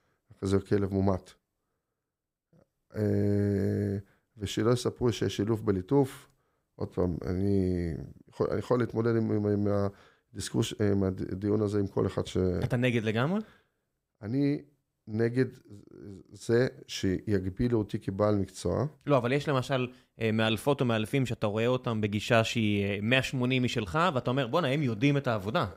איזה כלב מומת. ושלא יספרו שיש שילוב בליטוף, עוד פעם, אני יכול, אני יכול להתמודד עם, עם, עם, הדיסקוש, עם הדיון הזה עם כל אחד ש... אתה נגד לגמרי? אני... נגד זה שיגבילו אותי כבעל מקצוע. לא, אבל יש למשל מאלפות או מאלפים שאתה רואה אותם בגישה שהיא 180 משלך, ואתה אומר, בואנה, הם יודעים את העבודה.